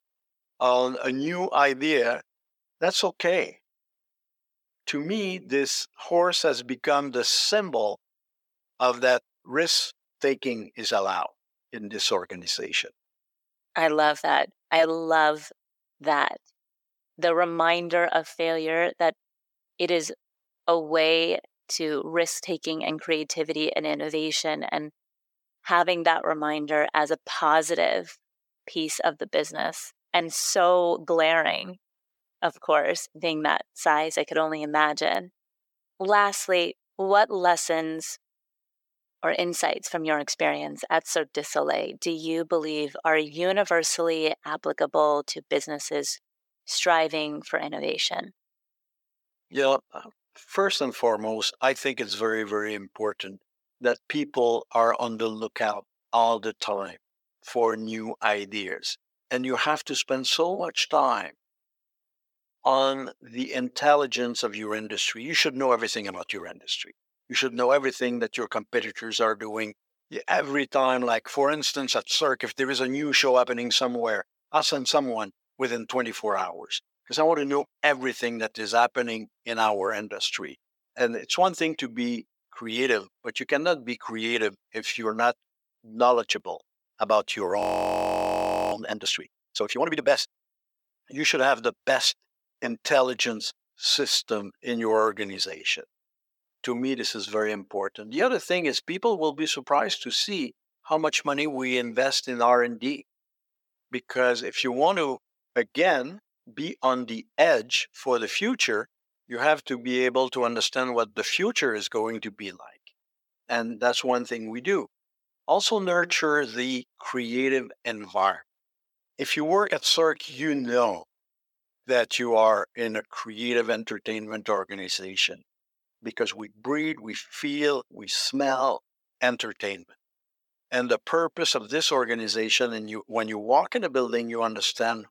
on a new idea that's okay to me this horse has become the symbol of that risk taking is allowed in this organization i love that i love that the reminder of failure that it is a way to risk taking and creativity and innovation and having that reminder as a positive piece of the business and so glaring of course being that size i could only imagine. lastly what lessons. Or insights from your experience at Cirque du Soleil, do you believe are universally applicable to businesses striving for innovation? Yeah, first and foremost, I think it's very, very important that people are on the lookout all the time for new ideas. And you have to spend so much time on the intelligence of your industry. You should know everything about your industry. You should know everything that your competitors are doing every time. Like, for instance, at Cirque, if there is a new show happening somewhere, I'll send someone within 24 hours because I want to know everything that is happening in our industry. And it's one thing to be creative, but you cannot be creative if you're not knowledgeable about your own industry. So, if you want to be the best, you should have the best intelligence system in your organization. To me, this is very important. The other thing is, people will be surprised to see how much money we invest in R and D, because if you want to again be on the edge for the future, you have to be able to understand what the future is going to be like, and that's one thing we do. Also, nurture the creative environment. If you work at Cirque, you know that you are in a creative entertainment organization. Because we breathe, we feel, we smell entertainment, and the purpose of this organization. And you, when you walk in a building, you understand